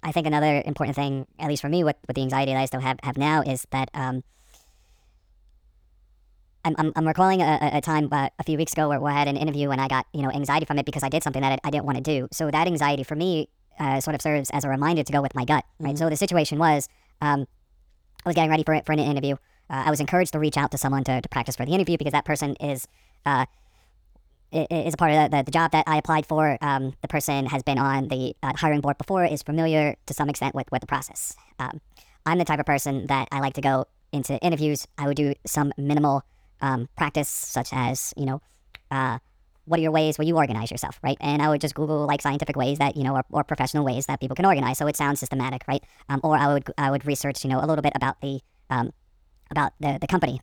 i think another important thing at least for me with with the anxiety that i still have have now is that um I'm, I'm, I'm recalling a, a time uh, a few weeks ago where, where I had an interview and I got you know anxiety from it because I did something that I, I didn't want to do. So that anxiety for me, uh, sort of serves as a reminder to go with my gut, right? Mm-hmm. So the situation was, um, I was getting ready for it for an interview. Uh, I was encouraged to reach out to someone to to practice for the interview because that person is. Uh, it is a part of the, the the job that I applied for. Um, the person has been on the, uh, the hiring board before is familiar to some extent with, with the process. Um, I'm the type of person that I like to go into interviews. I would do some minimal, um, practice such as, you know, uh, what are your ways where you organize yourself right and i would just google like scientific ways that you know or, or professional ways that people can organize so it sounds systematic right um or i would i would research you know a little bit about the um about the the company